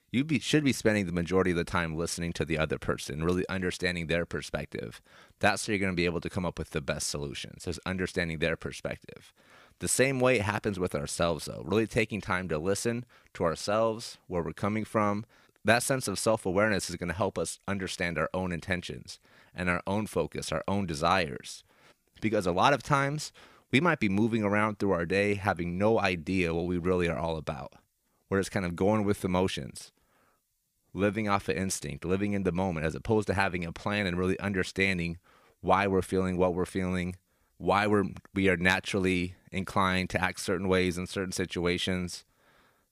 you be, should be spending the majority of the time listening to the other person, really understanding their perspective. That's how you're going to be able to come up with the best solutions. So is understanding their perspective. The same way it happens with ourselves, though. Really taking time to listen to ourselves, where we're coming from. That sense of self-awareness is going to help us understand our own intentions and our own focus, our own desires. Because a lot of times we might be moving around through our day, having no idea what we really are all about. Where it's kind of going with emotions. Living off of instinct, living in the moment, as opposed to having a plan and really understanding why we're feeling what we're feeling, why we're we are naturally inclined to act certain ways in certain situations.